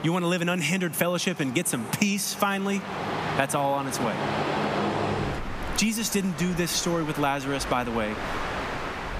You wanna live in unhindered fellowship and get some peace finally? That's all on its way. Jesus didn't do this story with Lazarus, by the way,